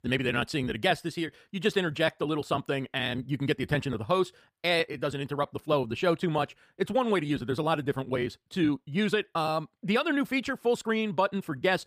then maybe they're not seeing that a guest is here. You just interject a little something and you can get the attention of the host. And it doesn't interrupt the flow of the show too much. It's one way to use it. There's a lot of different ways to use it. Um the other new feature, full screen button for guests,